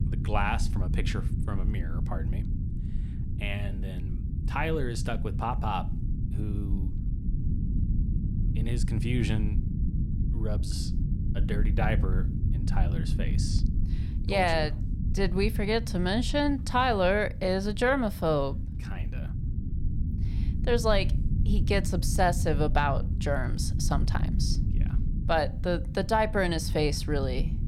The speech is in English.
the glass from a picture from a mirror pardon me and then tyler is stuck with pop pop who in his confusion rubs a dirty diaper in Tyler's face. Yeah, Bojo. did we forget to mention Tyler is a germaphobe? Kinda. There's like he gets obsessive about germs sometimes. Yeah. But the, the diaper in his face really